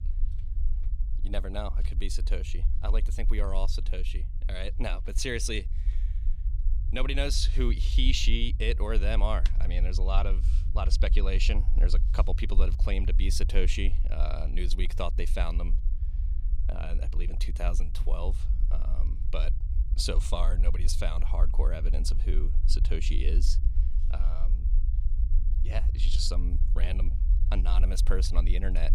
You never know. It could be Satoshi. I like to think we are all Satoshi. All right. No, but seriously, nobody knows who he, she, it, or them are. I mean, there's a lot of lot of speculation. There's a couple people that have claimed to be Satoshi. Uh, Newsweek thought they found them, uh, I believe, in 2012. Um, but so far, nobody's found hardcore evidence of who Satoshi is. Um. Yeah, he's just some random anonymous person on the internet